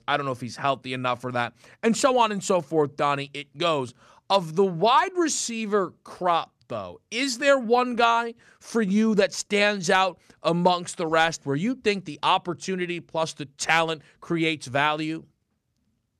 I don't know if he's healthy enough for that. And so on and so forth, Donnie. It goes. Of the wide receiver crop, though, is there one guy for you that stands out amongst the rest where you think the opportunity plus the talent creates value?